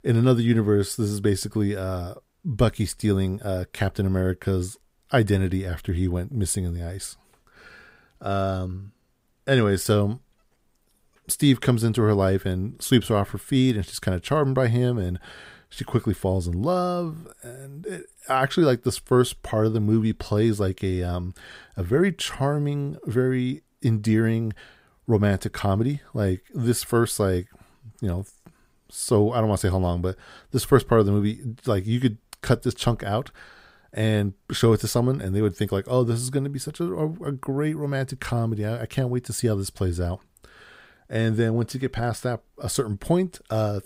In another universe, this is basically uh Bucky stealing uh Captain America's Identity after he went missing in the ice. Um, anyway, so Steve comes into her life and sweeps her off her feet, and she's kind of charmed by him, and she quickly falls in love. And it, actually, like this first part of the movie plays like a um, a very charming, very endearing romantic comedy. Like this first, like you know, so I don't want to say how long, but this first part of the movie, like you could cut this chunk out and show it to someone and they would think like, Oh, this is going to be such a, a, a great romantic comedy. I, I can't wait to see how this plays out. And then once you get past that, a certain point, uh,